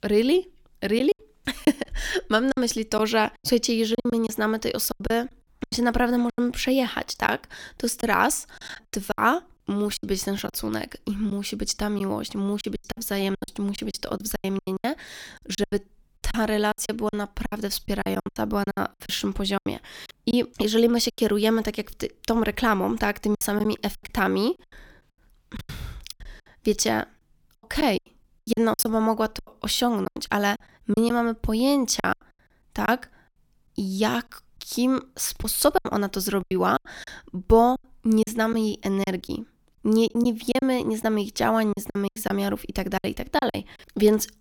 Really? Really? Mam na myśli to, że... Słuchajcie, jeżeli my nie znamy tej osoby... My się naprawdę możemy przejechać, tak? To jest raz. Dwa, musi być ten szacunek i musi być ta miłość, musi być ta wzajemność, musi być to odwzajemnienie, żeby ta relacja była naprawdę wspierająca, była na wyższym poziomie. I jeżeli my się kierujemy tak jak t- tą reklamą, tak, tymi samymi efektami, wiecie, okej, okay, jedna osoba mogła to osiągnąć, ale my nie mamy pojęcia, tak, jak. Kim sposobem ona to zrobiła, bo nie znamy jej energii. Nie, nie wiemy, nie znamy ich działań, nie znamy ich zamiarów, i tak Więc